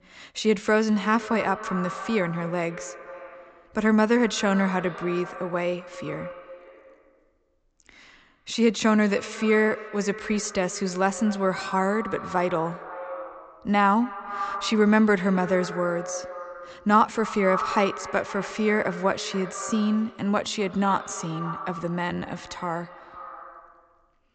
she had frozen halfway up from the fear in her legs but her mother had shown her how to breathe away fear she had shown her that fear was a priestess whose lessons were hard but vital now she remembered her mother's words not for fear of heights but for fear of what she had seen and what she had not seen of the men of tar